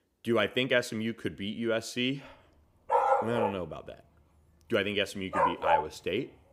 Do I think SMU could beat USC? I don't know about that. Do I think SMU could beat Iowa State?